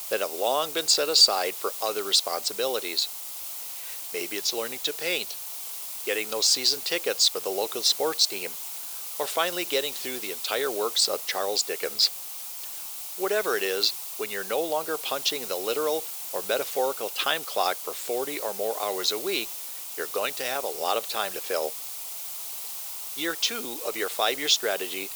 that have long been set aside for other responsibilities. Maybe it's learning to paint, getting those season tickets for the local sports team, or finally getting through the entire works of Charles Dickens. Whatever it is, when you're no longer punching the literal or metaphorical time clock for 40 or more hours a week, you're going to have a lot of time to fill. Year two of your five year strategy